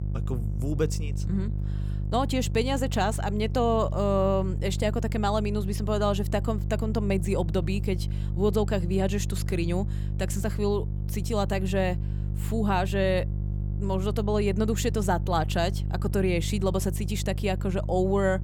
ako vôbec nic. Mm -hmm. No tiež peniaze, čas a mne to ešte ako také malé minus by som povedala, že v, takom, v takomto medziobdobí, keď v úvodzovkách vyhažeš tú skriňu, tak som sa chvíľu cítila tak, že fúha, že možno to bolo jednoduchšie to zatláčať, ako to riešiť, lebo sa cítiš taký ako že over